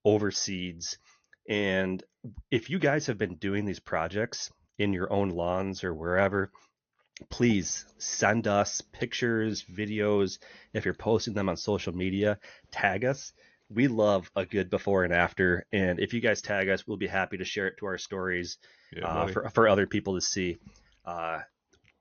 overseeds. And if you guys have been doing these projects in your own lawns or wherever please send us pictures videos if you're posting them on social media tag us we love a good before and after and if you guys tag us we'll be happy to share it to our stories yeah, uh, for, for other people to see uh,